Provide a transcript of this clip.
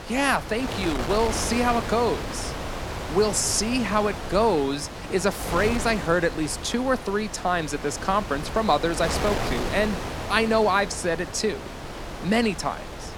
Yeah, thank you. We'll see how it goes. We'll see how it goes is a phrase I heard at least two or three times at this conference from others I spoke to, and I know I've said it too, many times.